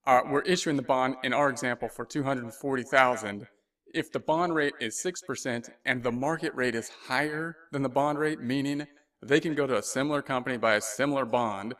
our, we're issuing the bond in our example for 240,000 if the bond rate is 6% and the market rate is higher than the bond rate meaning they can go to a similar company buy a similar bond